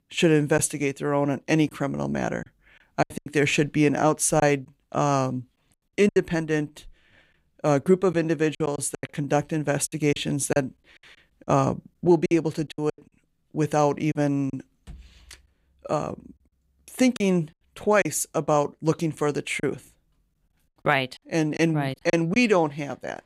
should investigate their own on any criminal matter. I think there should be an outside, um, independent uh, group of individuals that conduct investigations that uh, will be able to do it without even uh, thinking twice about looking for the truth. Right. And, and, right. and we don't have that.